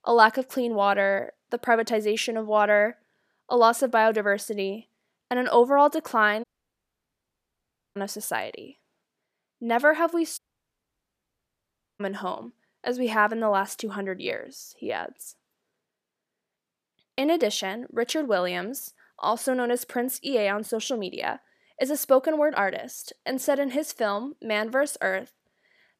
a lack of clean water, the privatization of water, a loss of biodiversity. And an overall decline breakdown of society. Never have we common home as we have in the last 200 years, he adds. In addition, Richard Williams, also known as Prince EA on social media, is a spoken word artist and said in his film, Man vs. Earth,